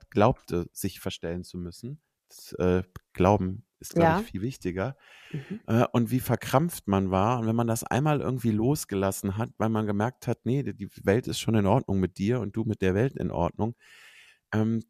glaubte, sich verstellen zu müssen. Das, äh, Glauben. Ist, glaube ja. ich, viel wichtiger. Mhm. Äh, und wie verkrampft man war. Und wenn man das einmal irgendwie losgelassen hat, weil man gemerkt hat, nee, die Welt ist schon in Ordnung mit dir und du mit der Welt in Ordnung, ähm,